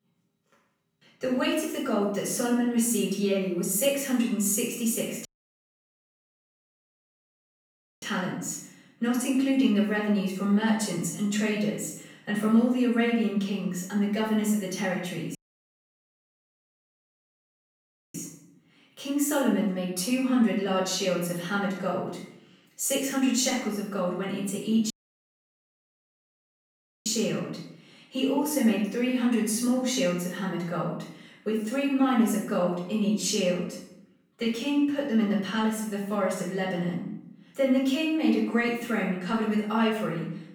The weight of the gold that Solomon received yearly was 666 talents, not including the revenues from merchants and traders and from all the Arabian kings and the governors of the territories. King Solomon made two hundred large shields of hammered gold. Six hundred shekels of gold went into each shield. He also made three hundred small shields of hammered gold, with three miners of gold in each shield. The king put them in the palace of the forest of Lebanon. Then the king made a great throne covered with ivory